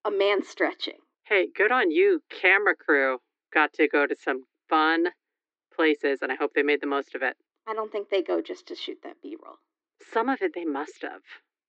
a man stretching hey good on you camera crew got to go to some fun places and i hope they made the most of it i don't think they go just to shoot that b-roll some of it they must have